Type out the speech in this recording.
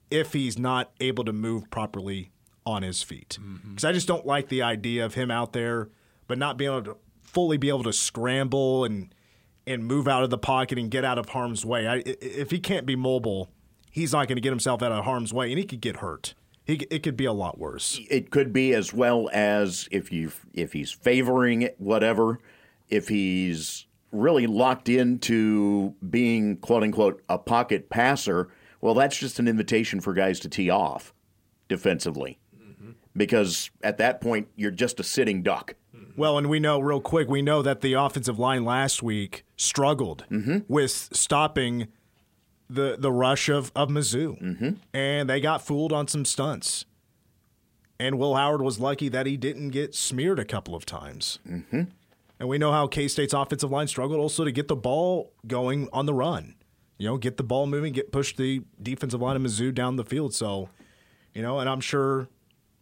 if he's not able to move properly on his feet. Mm-hmm. Because I just don't like the idea of him out there, but not being able to fully be able to scramble and, and move out of the pocket and get out of harm's way. I, if he can't be mobile, he's not going to get himself out of harm's way and he could get hurt. He, it could be a lot worse. It could be as well as if, if he's favoring it, whatever, if he's really locked into being, quote unquote, a pocket passer, well, that's just an invitation for guys to tee off defensively. Mm-hmm. Because at that point, you're just a sitting duck. Mm-hmm. Well, and we know real quick we know that the offensive line last week struggled mm-hmm. with stopping. The, the rush of, of Mizzou. Mm-hmm. And they got fooled on some stunts. And Will Howard was lucky that he didn't get smeared a couple of times. Mm-hmm. And we know how K-State's offensive line struggled also to get the ball going on the run. You know, get the ball moving, get push the defensive line of Mizzou down the field. So, you know, and I'm sure